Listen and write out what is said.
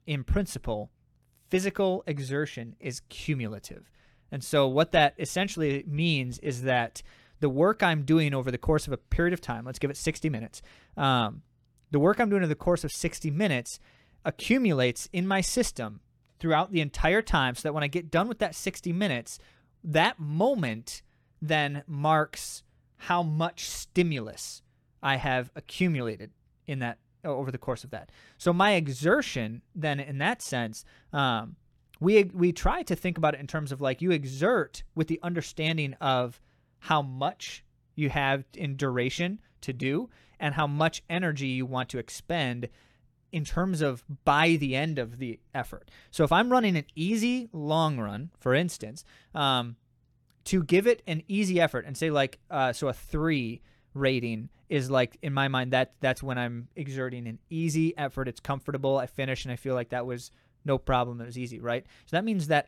in principle, physical exertion is cumulative. And so, what that essentially means is that the work I'm doing over the course of a period of time, let's give it 60 minutes, um, the work I'm doing in the course of 60 minutes accumulates in my system throughout the entire time so that when I get done with that 60 minutes, that moment then marks how much stimulus I have accumulated in that over the course of that. So my exertion, then in that sense, um, we we try to think about it in terms of like you exert with the understanding of how much you have in duration to do and how much energy you want to expend. In terms of by the end of the effort, so if I'm running an easy long run, for instance, um, to give it an easy effort and say like, uh, so a three rating is like in my mind that that's when I'm exerting an easy effort. It's comfortable. I finish and I feel like that was no problem. It was easy, right? So that means that